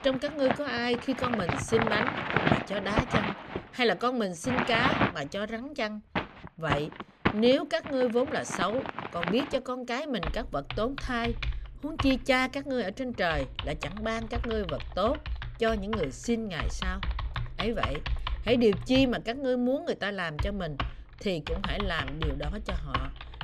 Trong các ngươi có ai khi con mình xin bánh mà cho đá chăng? Hay là con mình xin cá mà cho rắn chăng? Vậy, nếu các ngươi vốn là xấu, còn biết cho con cái mình các vật tốn thai, huống chi cha các ngươi ở trên trời là chẳng ban các ngươi vật tốt cho những người xin ngài sao? Ấy vậy, hãy điều chi mà các ngươi muốn người ta làm cho mình, thì cũng hãy làm điều đó cho họ,